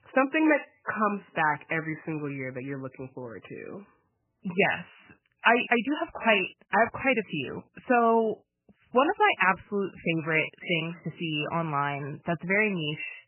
Something that comes back every single year that you're looking forward to. Yes. I I do have quite I have quite a few. So one of my absolute favorite things to see online that's very niche,